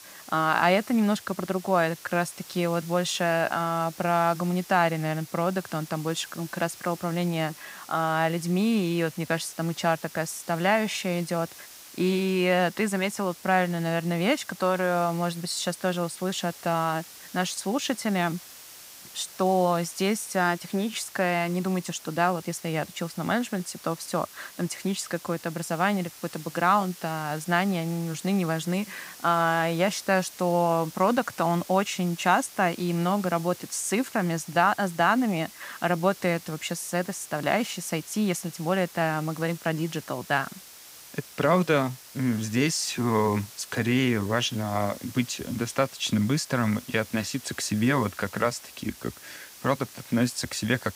А это немножко про другое, как раз-таки вот больше про гуманитарий, наверное, продукт, он там больше как раз про управление людьми, и вот, мне кажется, там HR такая составляющая идет. И ты заметила вот правильную, наверное, вещь, которую, может быть, сейчас тоже услышат наши слушатели, что здесь техническое. Не думайте, что, да, вот если я учился на менеджменте, то все там техническое, какое-то образование или какой-то бэкграунд, знания они нужны, не важны. Я считаю, что продукт, он очень часто и много работает с цифрами, с данными, работает вообще с этой составляющей, с IT, если тем более это мы говорим про диджитал, да. Это правда. Здесь скорее важно быть достаточно быстрым и относиться к себе вот как раз-таки, как продукт относится к себе как